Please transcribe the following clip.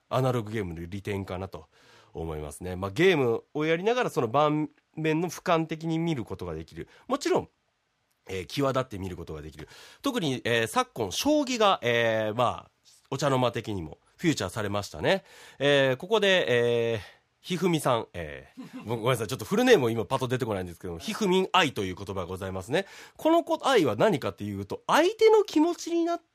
アナログゲームの利点かなと。思いますね。まあ、ゲームをやりながらその盤面の俯瞰的に見ることができる。もちろん、えー、際立って見ることができる。特に、えー、昨今、将棋が、えー、まあ、お茶の間的にもフィーチャーされましたね。えー、ここで、えひふみさん。えー、ごめんなさい。ちょっとフルネームは今パッと出てこないんですけど、ひふみん愛という言葉がございますね。このこ愛は何かっていうと、相手の気持ちにな